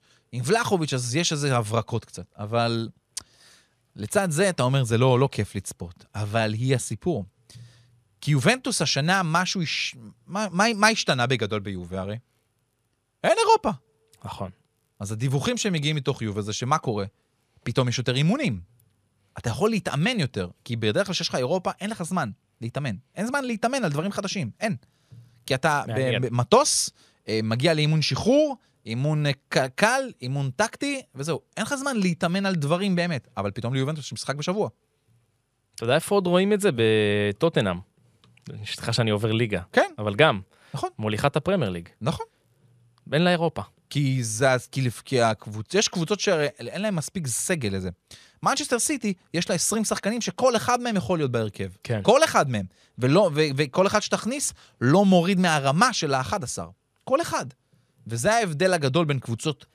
עם ולאכוביץ', אז יש איזה הברקות קצת. אבל... לצד זה, אתה אומר, זה לא, לא כיף לצפות, אבל היא הסיפור. כי יובנטוס השנה משהו... מה, מה, מה השתנה בגדול ביובה, הרי? אין אירופה. נכון. אז הדיווחים שהם מגיעים מתוך יובה זה שמה קורה? פתאום יש יותר אימונים. אתה יכול להתאמן יותר, כי בדרך כלל שיש לך אירופה, אין לך זמן להתאמן. אין זמן להתאמן על דברים חדשים. אין. כי אתה מעניין. במטוס, מגיע לאימון שחרור. אימון קל, אימון טקטי, וזהו. אין לך זמן להתאמן על דברים באמת. אבל פתאום ליובנטל שמשחק בשבוע. אתה יודע איפה עוד רואים את זה? בטוטנאם. יש לך שאני עובר ליגה. כן. אבל גם, נכון. מוליכת הפרמייר ליג. נכון. בין לאירופה. כי זז, כי לפקיע הקבוצה, יש קבוצות שאין להן מספיק סגל לזה. מנצ'סטר סיטי, יש לה 20 שחקנים שכל אחד מהם יכול להיות בהרכב. כן. כל אחד מהם. ולא, ו- ו- וכל אחד שתכניס, לא מוריד מהרמה של ה-11. כל אחד. וזה ההבדל הגדול בין קבוצות